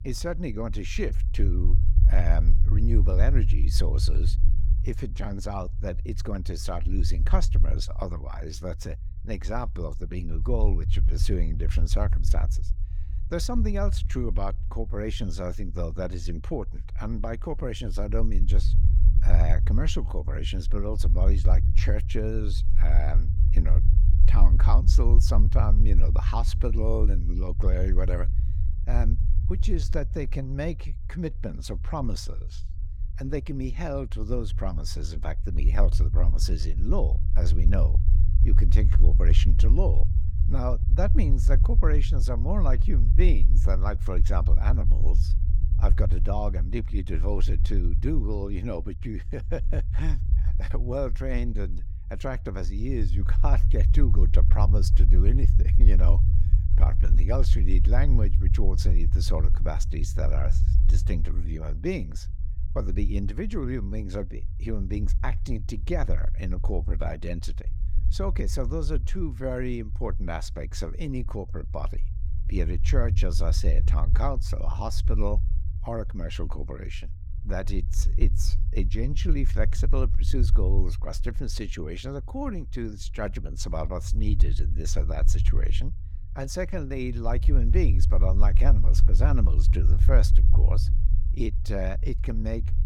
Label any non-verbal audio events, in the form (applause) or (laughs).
is certainly going to shift to um, renewable energy sources if it turns out that it's going to start losing customers. otherwise, that's a, an example of there being a goal which you're pursuing in different circumstances. there's something else true about corporations, i think, though. that is important. and by corporations, i don't mean just uh commercial corporations, but also bodies like churches, um, you know, town councils, sometimes you know, the hospital and the local area, whatever. Um, which is that they can make commitments or promises, and they can be held to those promises. In fact, they'll be held to the promises in law, as we know. You can take a corporation to law. Now, that means that corporations are more like human beings than like, for example, animals. I've got a dog, I'm deeply devoted to Dougal, you know, but you, (laughs) well trained and attractive as he is, you can't get too good to promise to do anything, you know. Apart from anything else, you need language, which also need the sort of capacities that are distinctive of human beings, whether it be individual human beings or be human beings acting together in a corporate identity. So, okay, so those are two very important aspects of any corporate body be it a church, as I say, a town council, a hospital. Or a commercial corporation, that it's it's agentially flexible, it pursues goals across different situations according to its judgments about what's needed in this or that situation. And secondly, like human beings, but unlike animals, because animals do the first, of course, it, uh, it can make